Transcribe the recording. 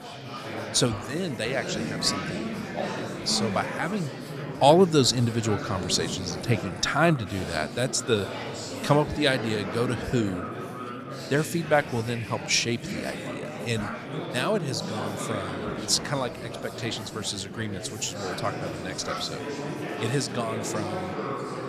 So then they actually have something involved in this. Mm-hmm. So by having all of those individual conversations and taking time to do that, that's the come up with the idea, go to who, their feedback will then help shape the idea. And now it has gone from, it's kind of like expectations versus agreements, which is what we'll talk about in the next episode. It has gone from,